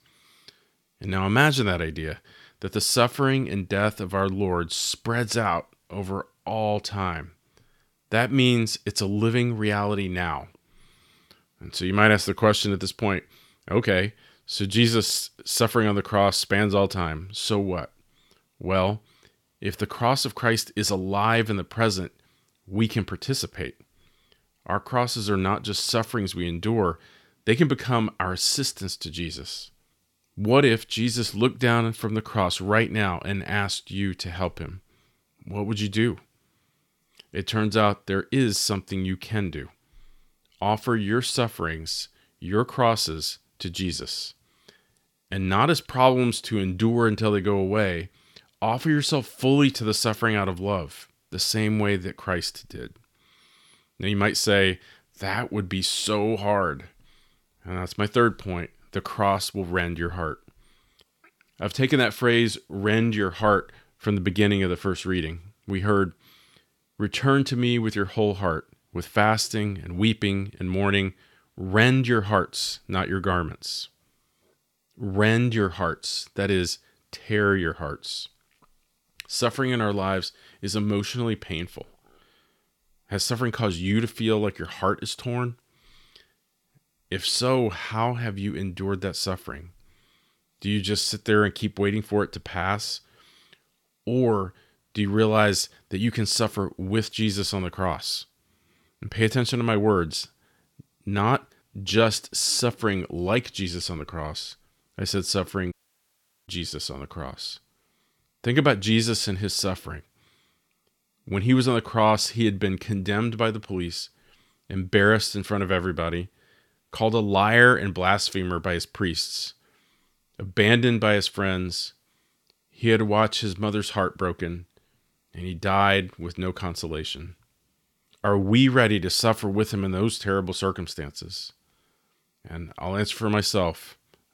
And now imagine that idea that the suffering and death of our Lord spreads out over all time. That means it's a living reality now. And so you might ask the question at this point okay, so Jesus' suffering on the cross spans all time. So what? Well, if the cross of Christ is alive in the present, we can participate. Our crosses are not just sufferings we endure, they can become our assistance to Jesus. What if Jesus looked down from the cross right now and asked you to help him? What would you do? It turns out there is something you can do offer your sufferings, your crosses, to Jesus. And not as problems to endure until they go away, offer yourself fully to the suffering out of love, the same way that Christ did. Now you might say that would be so hard. And that's my third point. The cross will rend your heart. I've taken that phrase rend your heart from the beginning of the first reading. We heard return to me with your whole heart with fasting and weeping and mourning rend your hearts not your garments. Rend your hearts that is tear your hearts. Suffering in our lives is emotionally painful. Has suffering caused you to feel like your heart is torn? If so, how have you endured that suffering? Do you just sit there and keep waiting for it to pass? Or do you realize that you can suffer with Jesus on the cross? And pay attention to my words not just suffering like Jesus on the cross, I said suffering Jesus on the cross. Think about Jesus and his suffering. When he was on the cross, he had been condemned by the police, embarrassed in front of everybody, called a liar and blasphemer by his priests, abandoned by his friends. He had watched his mother's heart broken, and he died with no consolation. Are we ready to suffer with him in those terrible circumstances? And I'll answer for myself